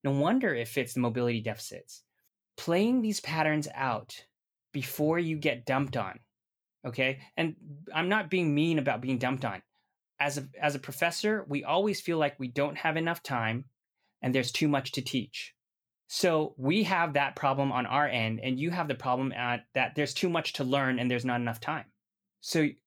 no wonder it fits the mobility deficits playing these patterns out before you get dumped on okay and i'm not being mean about being dumped on as a, as a professor we always feel like we don't have enough time and there's too much to teach so we have that problem on our end, and you have the problem at that there's too much to learn and there's not enough time. So